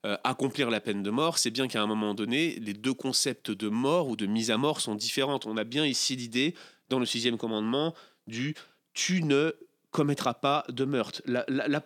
euh, accomplir la peine de mort, c'est bien qu'à un moment donné, les deux concepts de mort ou de mise à mort sont différents. On a bien ici l'idée, dans le sixième commandement, du « tu ne commettras pas de meurtre ». La, la, la